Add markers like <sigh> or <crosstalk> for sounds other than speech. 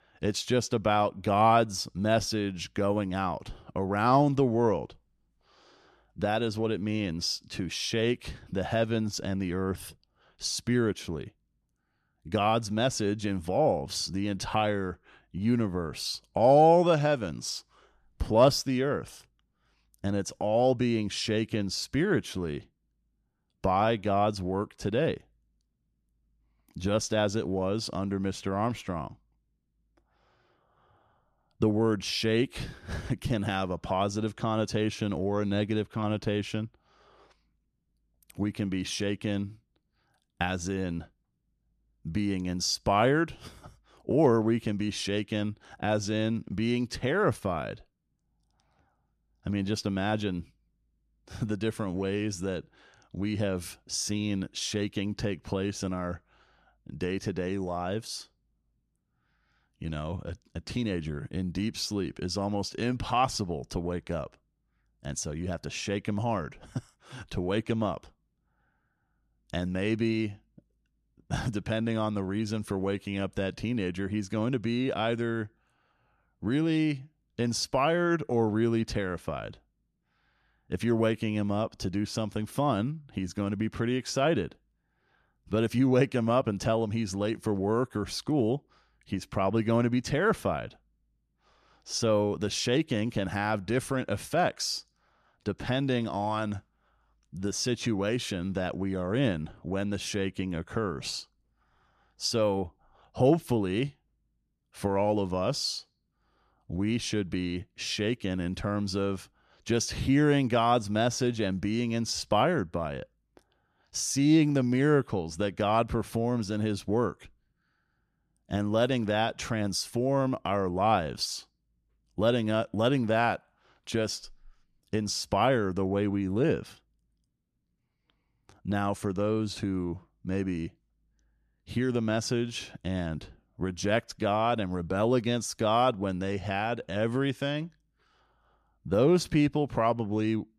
It's just about God's message going out around the world. That is what it means to shake the heavens and the earth spiritually. God's message involves the entire universe, all the heavens, plus the earth, and it's all being shaken spiritually by God's work today, just as it was under Mr. Armstrong. The word shake can have a positive connotation or a negative connotation. We can be shaken as in. Being inspired, or we can be shaken as in being terrified. I mean, just imagine the different ways that we have seen shaking take place in our day to day lives. You know, a, a teenager in deep sleep is almost impossible to wake up, and so you have to shake him hard <laughs> to wake him up, and maybe. Depending on the reason for waking up that teenager, he's going to be either really inspired or really terrified. If you're waking him up to do something fun, he's going to be pretty excited. But if you wake him up and tell him he's late for work or school, he's probably going to be terrified. So the shaking can have different effects depending on the situation that we are in when the shaking occurs so hopefully for all of us we should be shaken in terms of just hearing god's message and being inspired by it seeing the miracles that god performs in his work and letting that transform our lives letting us, letting that just inspire the way we live now, for those who maybe hear the message and reject God and rebel against God when they had everything, those people probably